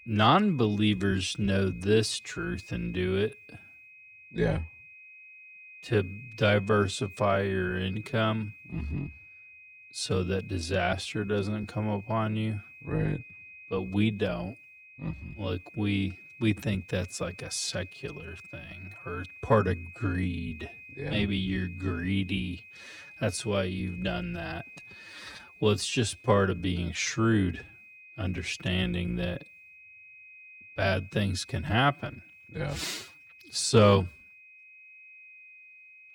non believers know this truth and do it. Yeah to diversify your income mm-hmm. so that disaster doesn't come upon you. Right. But we don't. Mm-hmm. Like we we think that's like a secular thing or part of greed. Yeah. Maybe you're greedy. That's why you've done that. Well, it's just part of being shrewd, understanding that bad things can happen. Yeah. So